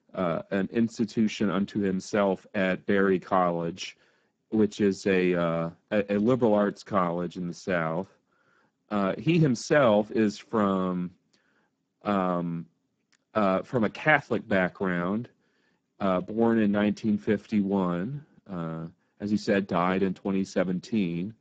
uh, an institution unto himself at Barry College, which is a, uh, a a liberal arts college in the South. Uh, he himself is from. Um, uh, from a Catholic background, uh, born in 1951. Uh, as you said, died in